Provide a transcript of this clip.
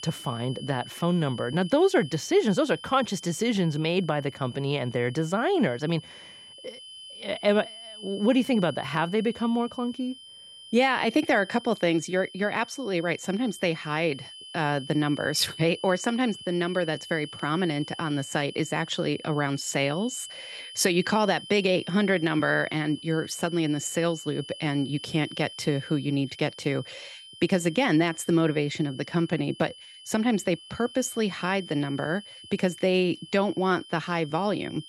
to find that phone number. Now those are decisions; those are conscious decisions made by the company and their designers. I mean. What do you think about that? Have they become more clunky? Yeah, I think there are a couple of things. You're you're absolutely right. Sometimes they hide uh, the numbers, right? Or sometimes the number that's very prominent on the site is actually around sales. So you call that big eight hundred number, and you're suddenly in the sales loop, and you can't get to who you need to get to because, again, that's the motivation of the company. But sometimes they purposely hide the number because they don't want the high volume.